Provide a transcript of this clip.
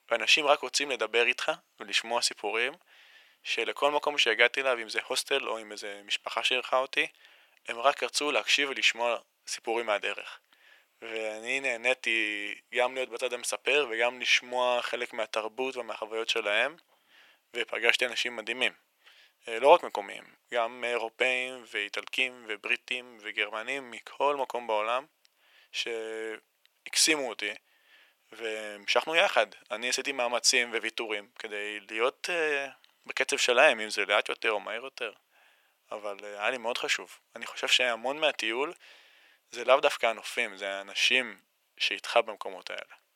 ואנשים רק רוצים לדבר איתך ולשמוע סיפורים, שלכל מקום שהגעתי אליו, אם זה הוסטל או אם איזה משפחה שאירחה אותי, הם רק רצו להקשיב ולשמוע סיפורים מהדרך. ואני נהניתי גם להיות בצד המספר וגם לשמוע חלק מהתרבות ומהחוויות שלהם, ופגשתי אנשים מדהימים. לא רק מקומיים, גם אירופאים ואיטלקים ובריטים וגרמנים מכל מקום בעולם, שהקסימו אותי והמשכנו יחד. אני עשיתי מאמצים וויתורים כדי להיות uh, בקצב שלהם, אם זה לאט יותר או מהר יותר, אבל uh, היה לי מאוד חשוב. אני חושב שהמון מהטיול זה לאו דווקא הנופים, זה האנשים שאיתך במקומות האלה.